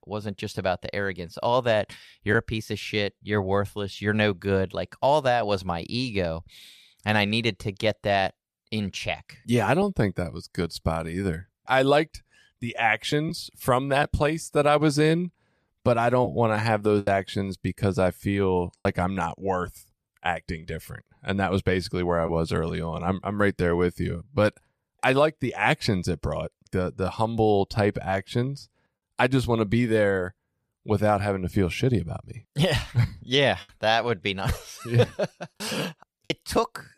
it wasn't just about the arrogance all that you're a piece of shit you're worthless you're no good like all that was my ego and i needed to get that in check yeah i don't think that was good spot either i liked the actions from that place that i was in but I don't want to have those actions because I feel like I'm not worth acting different. And that was basically where I was early on. I'm I'm right there with you. But I like the actions it brought, the the humble type actions. I just want to be there without having to feel shitty about me. Yeah. Yeah, that would be nice. Yeah. it took